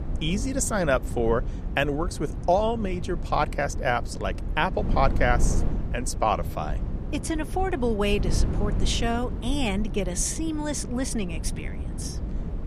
easy to sign up for, and works with all major podcast apps like Apple Podcasts and Spotify. It's an affordable way to support the show and get a seamless listening experience.